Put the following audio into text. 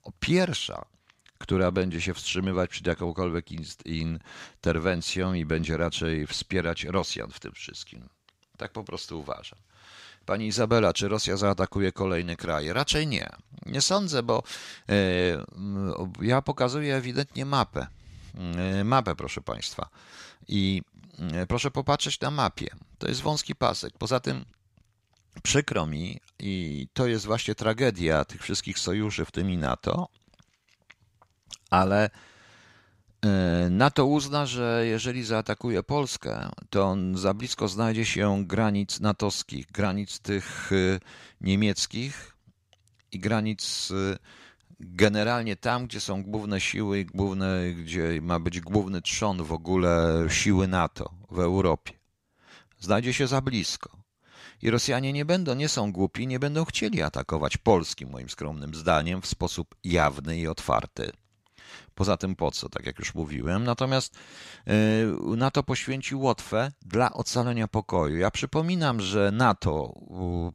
pierwsza, która będzie się wstrzymywać przed jakąkolwiek interwencją i będzie raczej wspierać Rosjan w tym wszystkim. Tak po prostu uważam. Pani Izabela, czy Rosja zaatakuje kolejny kraje? Raczej nie. Nie sądzę, bo y, ja pokazuję ewidentnie mapę. Y, mapę, proszę Państwa. I y, proszę popatrzeć na mapie. To jest wąski pasek. Poza tym, przykro mi, i to jest właśnie tragedia tych wszystkich sojuszy, w tym i NATO, ale. NATO uzna, że jeżeli zaatakuje Polskę, to on za blisko znajdzie się granic natowskich, granic tych niemieckich i granic generalnie tam, gdzie są główne siły, główne, gdzie ma być główny trzon w ogóle siły NATO w Europie. Znajdzie się za blisko. I Rosjanie nie będą, nie są głupi, nie będą chcieli atakować Polski, moim skromnym zdaniem, w sposób jawny i otwarty. Poza tym po co, tak jak już mówiłem. Natomiast NATO poświęcił Łotwę dla ocalenia pokoju. Ja przypominam, że NATO,